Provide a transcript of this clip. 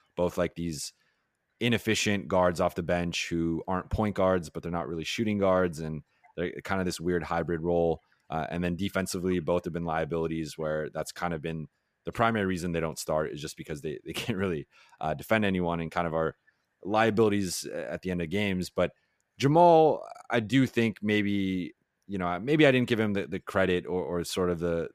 Both like these inefficient guards off the bench who aren't point guards, but they're not really shooting guards. And they're kind of this weird hybrid role. Uh, and then defensively both have been liabilities where that's kind of been the primary reason they don't start is just because they, they can't really uh, defend anyone and kind of our liabilities at the end of games but jamal i do think maybe you know maybe i didn't give him the, the credit or, or sort of the,